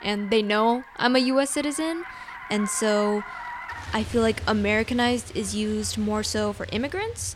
and they know I'm a US citizen. And so I feel like Americanized is used more so for immigrants